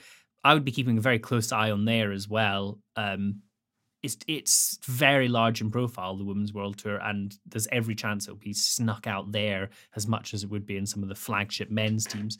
I would be keeping a very close eye on there as well. Um, it's, it's very large in profile, the women's world tour, and there's every chance it'll be snuck out there as much as it would be in some of the flagship men's teams.